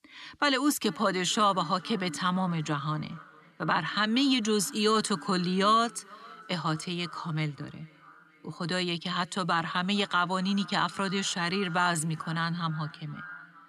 بله اوست که پادشاه و حاکم تمام جهانه. و بر همه جزئیات و کلیات احاطه کامل داره. او خدایی که حتی بر همه قوانینی که افراد شریر باز میکنن هم حاکمه.